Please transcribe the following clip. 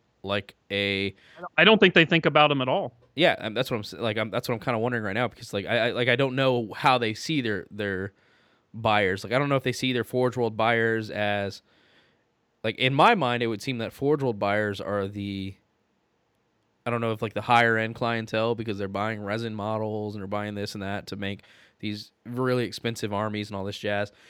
like a. I don't think they think about them at all. Yeah, that's what I'm like. I'm, that's what I'm kind of wondering right now because like I, I like I don't know how they see their their buyers. Like I don't know if they see their Forge World buyers as like in my mind, it would seem that Forge World buyers are the. I don't know if like the higher end clientele because they're buying resin models and they're buying this and that to make these really expensive armies and all this jazz.